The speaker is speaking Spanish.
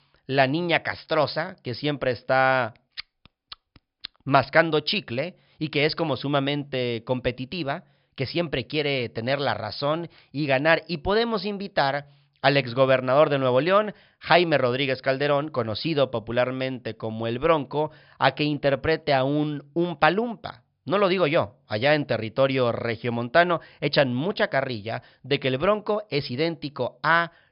la niña castrosa que siempre está mascando chicle y que es como sumamente competitiva, que siempre quiere tener la razón y ganar. Y podemos invitar... Al exgobernador de Nuevo León, Jaime Rodríguez Calderón, conocido popularmente como El Bronco, a que interprete a un palumpa. No lo digo yo, allá en territorio regiomontano echan mucha carrilla de que el Bronco es idéntico a